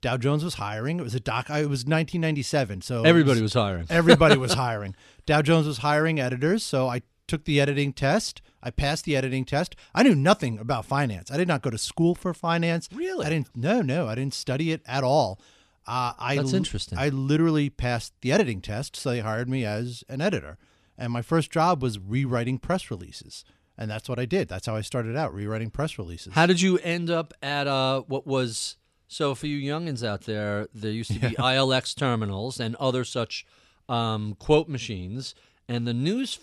dow jones was hiring it was a doc I, it was 1997 so everybody was, was hiring everybody was hiring dow jones was hiring editors so i Took the editing test. I passed the editing test. I knew nothing about finance. I did not go to school for finance. Really? I didn't. No, no, I didn't study it at all. Uh, I that's l- interesting. I literally passed the editing test, so they hired me as an editor. And my first job was rewriting press releases, and that's what I did. That's how I started out rewriting press releases. How did you end up at uh? What was so for you, youngins out there? There used to be yeah. ILX terminals and other such um, quote machines. And the news